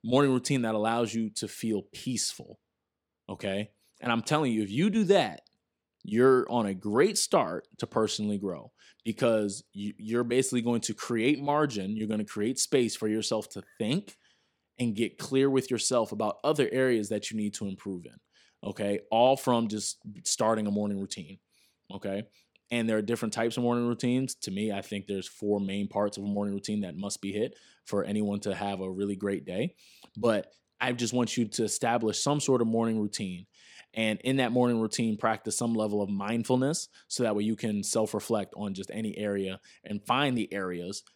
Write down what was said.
morning routine that allows you to feel peaceful. Okay. And I'm telling you, if you do that, you're on a great start to personally grow because you're basically going to create margin you're going to create space for yourself to think and get clear with yourself about other areas that you need to improve in okay all from just starting a morning routine okay and there are different types of morning routines to me i think there's four main parts of a morning routine that must be hit for anyone to have a really great day but i just want you to establish some sort of morning routine and in that morning routine practice some level of mindfulness so that way you can self-reflect on just any area and find the areas